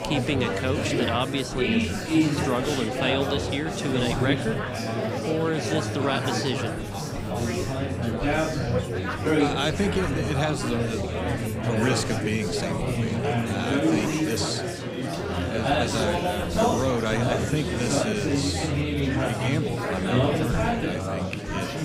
keeping a coach that obviously has struggled and failed this year, two and eight record, or is this the right decision? I, I think it, it has a. a a risk of being same old Vandy. I think this as as I, I wrote, I, I think this is a gamble by Malcolm Turner. I, I think it